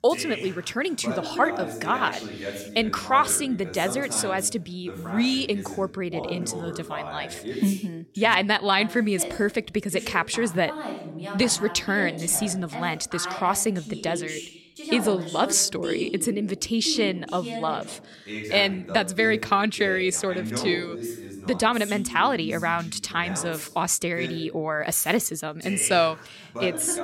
Ultimately, returning to the heart of God and crossing the desert so as to be reincorporated into the divine life. Mm-hmm. Yeah, and that line for me is perfect because it captures that this return, this season of Lent, this crossing of the desert is a love story. It's an invitation of love. And that's very contrary, sort of, to the dominant mentality around times of austerity or asceticism. And so it's